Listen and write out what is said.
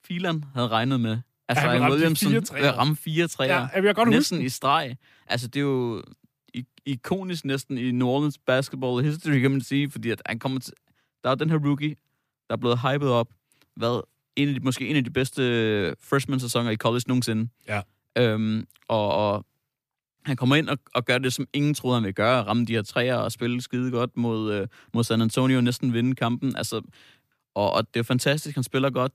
filan havde regnet med? Altså, Williamson ramme fire, øh, fire træer. Ja, vi har godt Næsten uden? i strej Altså, det er jo ikonisk næsten i New Orleans basketball history, kan man sige, fordi at han kommer til... Der er den her rookie, der er blevet hypet op, hvad en af de, måske en af de bedste freshman-sæsoner i college nogensinde. Ja. Øhm, og, og han kommer ind og, og gør det som ingen troede han ville gøre ramme de her træer og spille skide godt mod, øh, mod San Antonio næsten vinde kampen altså og, og det er fantastisk han spiller godt